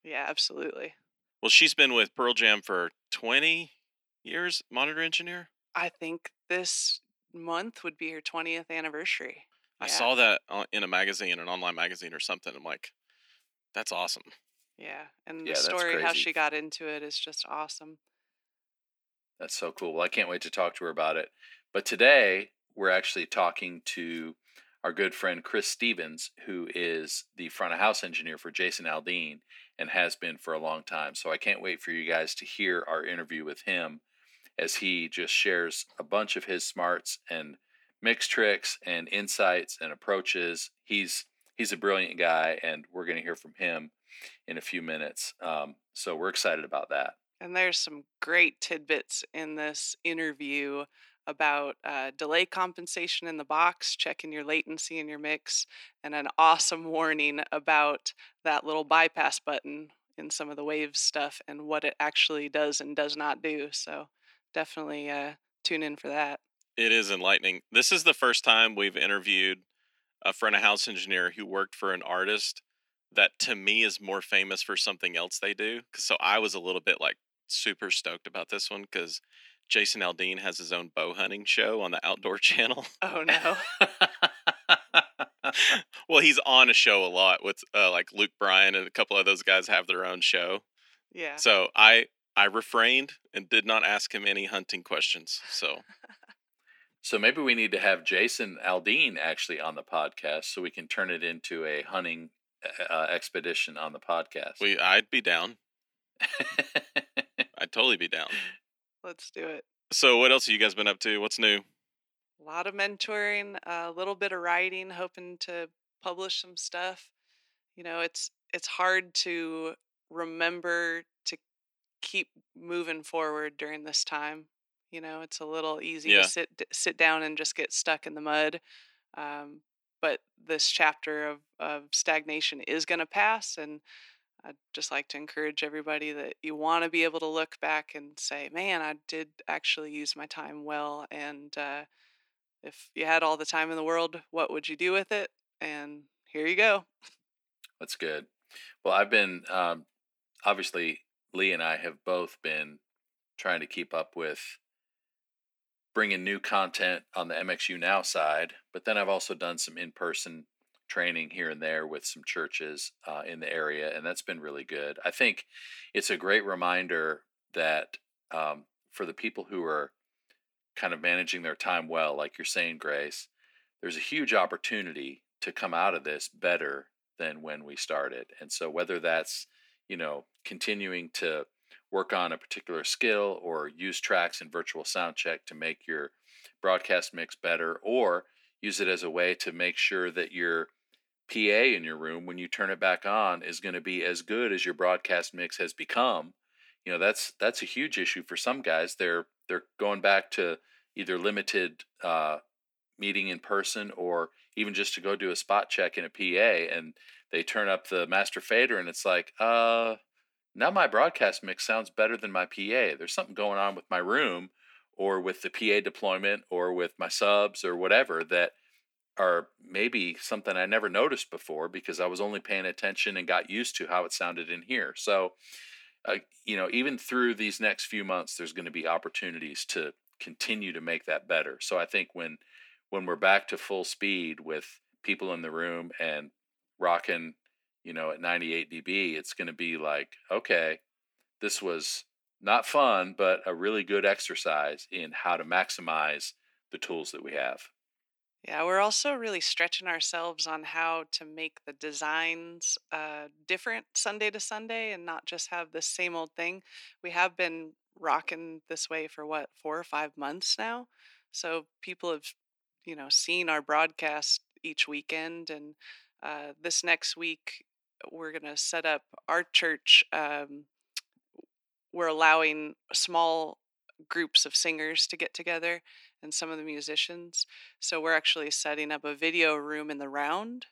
Yeah, absolutely. Well, she's been with Pearl Jam for 20 years, monitor engineer. I think this. Month would be her 20th anniversary. Yeah. I saw that in a magazine, an online magazine or something. I'm like, that's awesome. Yeah. And the yeah, story, how she got into it, is just awesome. That's so cool. Well, I can't wait to talk to her about it. But today, we're actually talking to our good friend Chris Stevens, who is the front of house engineer for Jason Aldean and has been for a long time. So I can't wait for you guys to hear our interview with him. As he just shares a bunch of his smarts and mix tricks and insights and approaches, he's he's a brilliant guy, and we're going to hear from him in a few minutes. Um, so we're excited about that. And there's some great tidbits in this interview about uh, delay compensation in the box, checking your latency in your mix, and an awesome warning about that little bypass button in some of the wave stuff and what it actually does and does not do. So. Definitely uh, tune in for that. It is enlightening. This is the first time we've interviewed a front of house engineer who worked for an artist that to me is more famous for something else they do. So I was a little bit like super stoked about this one because Jason Aldean has his own bow hunting show on the Outdoor Channel. Oh, no. well, he's on a show a lot with uh, like Luke Bryan and a couple of those guys have their own show. Yeah. So I. I refrained and did not ask him any hunting questions. So, so maybe we need to have Jason Aldine actually on the podcast so we can turn it into a hunting uh, expedition on the podcast. We, I'd be down. I'd totally be down. Let's do it. So, what else have you guys been up to? What's new? A lot of mentoring, a little bit of writing, hoping to publish some stuff. You know, it's it's hard to remember. Keep moving forward during this time. You know, it's a little easy yeah. to sit d- sit down and just get stuck in the mud. Um, but this chapter of of stagnation is going to pass. And I'd just like to encourage everybody that you want to be able to look back and say, man, I did actually use my time well. And uh, if you had all the time in the world, what would you do with it? And here you go. That's good. Well, I've been um, obviously. Lee and I have both been trying to keep up with bringing new content on the MXU Now side, but then I've also done some in person training here and there with some churches uh, in the area, and that's been really good. I think it's a great reminder that um, for the people who are kind of managing their time well, like you're saying, Grace, there's a huge opportunity to come out of this better than when we started. And so, whether that's you know continuing to work on a particular skill or use tracks in virtual sound check to make your broadcast mix better or use it as a way to make sure that your pa in your room when you turn it back on is going to be as good as your broadcast mix has become you know that's that's a huge issue for some guys they're they're going back to either limited uh, meeting in person or even just to go do a spot check in a pa and they turn up the master fader and it's like uh now my broadcast mix sounds better than my PA there's something going on with my room or with the PA deployment or with my subs or whatever that are maybe something i never noticed before because i was only paying attention and got used to how it sounded in here so uh, you know even through these next few months there's going to be opportunities to continue to make that better so i think when when we're back to full speed with people in the room and Rocking, you know, at ninety-eight dB, it's going to be like, okay, this was not fun, but a really good exercise in how to maximize the tools that we have. Yeah, we're also really stretching ourselves on how to make the designs uh, different Sunday to Sunday, and not just have the same old thing. We have been rocking this way for what four or five months now, so people have, you know, seen our broadcast each weekend and. Uh, this next week, we're going to set up our church. Um, we're allowing small groups of singers to get together and some of the musicians. So we're actually setting up a video room in the round